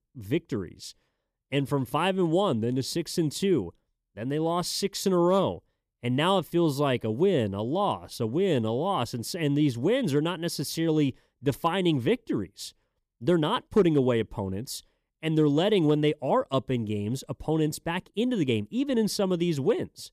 victories. And from 5 and 1 then to 6 and 2, then they lost 6 in a row. And now it feels like a win, a loss, a win, a loss and, and these wins are not necessarily defining victories. They're not putting away opponents and they're letting when they are up in games opponents back into the game even in some of these wins